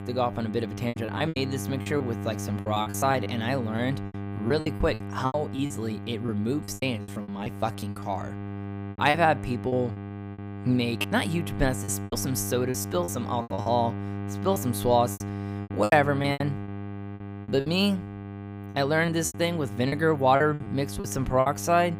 to go off on a bit of a tangent i made this mixture with like some peroxide and i learned really quick how easily it removes stains from my fucking car i've had people make not huge messes spill some soda spill some alcohol spill some swass whatever man but me i learned this thing with vinegar water mixed with some peroxide